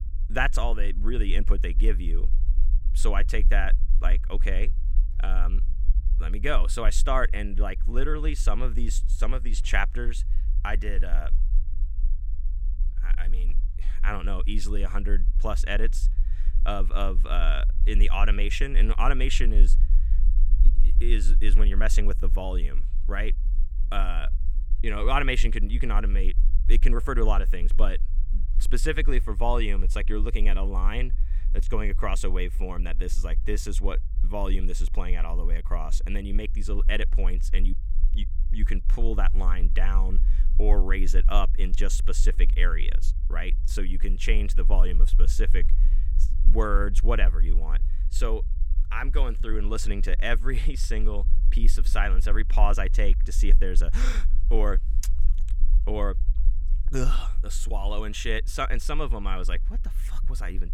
that's all they really input they give you. So I take that like, okay, um, let me go. So I start and like literally some of these, some of these chapters, I did. Uh, i mean i don't know easily 100 plus edits of, of uh, in the automation and automation is is is when you're messing with the volume right uh, you know automation can you can automate it can refer to a lot of things but specifically for volume it's like you're looking at a line that's going across a waveform that this is like this is what volume this is playing at all the way across and then you make these little edit points and you you can pull that line down or raise it up in just specific areas right so you can change the volume of specific words whatever you want so i'm going through and listening to every single piece of silence every pause i take to see if there's a or or the swallow and shit So, and some of them i was like what the fuck was i even